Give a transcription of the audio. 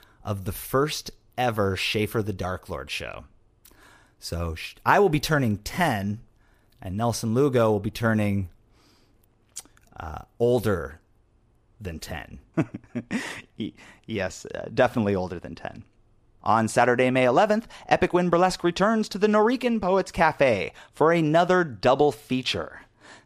of the first ever Schaefer the Dark Lord show. So I will be turning 10, and Nelson Lugo will be turning uh, older than 10. yes, uh, definitely older than 10. On Saturday, May 11th, Epic Win Burlesque returns to the Norican Poets Cafe for another double feature.